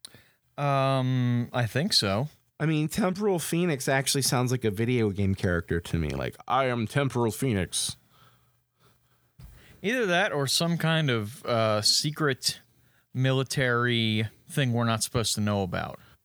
Um, I think so. I mean, Temporal Phoenix actually sounds like a video game character to me. Like, I am Temporal Phoenix. Either that or some kind of uh, secret military thing we're not supposed to know about.